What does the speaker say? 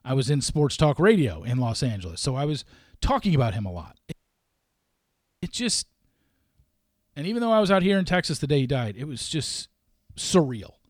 I was in Sports Talk Radio in Los Angeles. So I was talking about him a lot. It just, and even though I was out here in Texas the day he died, it was just surreal.